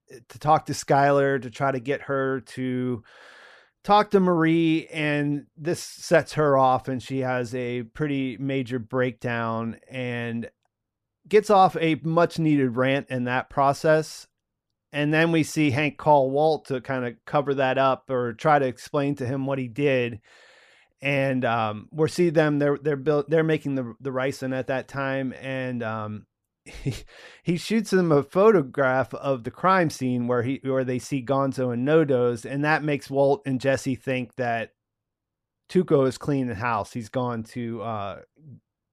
to talk to Skyler to try to get her to Talk to Marie, and this sets her off and she has a pretty major breakdown and gets off a much needed rant in that process and then we see Hank call Walt to kind of cover that up or try to explain to him what he did and um we see them they're they're built, they're making the the ricin at that time, and um he shoots them a photograph of the crime scene where he, where they see Gonzo and Nodos, and that makes Walt and Jesse think that Tuco is cleaning the house. He's gone to uh,